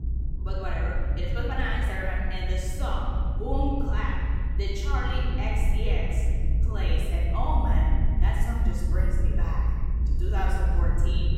But whatever. It is put on Instagram and the song, Boom Clap, the Charlie XCX place and oh man that song just brings me back to 2014